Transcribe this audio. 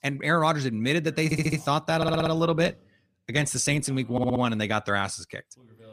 and Aaron Rodgers admitted that they thought that a little bit against the Saints in Week One, and they got their asses kicked.